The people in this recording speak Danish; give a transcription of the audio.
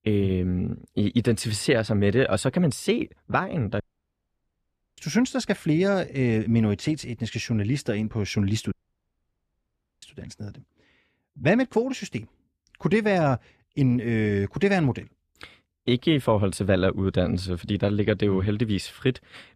Øhm, identificere sig med det, og så kan man se vejen derhen. du synes, der skal flere øh, minoritetsetniske journalister ind på journalistuddannelsen, journalistuddannelsen, det. hvad med et kvotesystem? Kunne det, være en, øh, kunne det være en model? Ikke i forhold til valg af uddannelse, fordi der ligger det jo heldigvis frit,